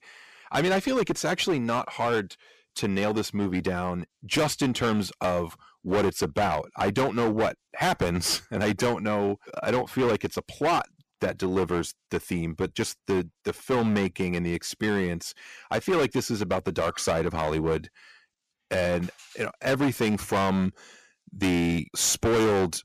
i mean i feel like it's actually not hard to nail this movie down just in terms of what it's about i don't know what happens and i don't know i don't feel like it's a plot that delivers the theme but just the the filmmaking and the experience i feel like this is about the dark side of hollywood and you know, everything from the spoiled